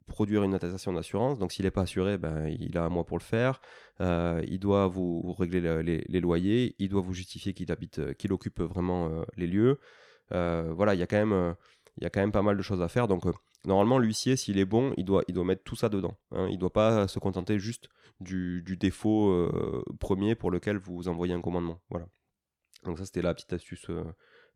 produire une attestation d'assurance, donc s'il n'est pas assuré, ben il a un mois pour le faire, euh, il doit vous, vous régler le, les, les loyers, il doit vous justifier qu'il habite, qu'il occupe vraiment euh, les lieux, euh, voilà, il y a quand même euh, il y a quand même pas mal de choses à faire. Donc euh, normalement, l'huissier, s'il est bon, il doit, il doit mettre tout ça dedans. Hein, il ne doit pas se contenter juste du, du défaut euh, premier pour lequel vous envoyez un commandement. Voilà. Donc ça, c'était la petite astuce euh,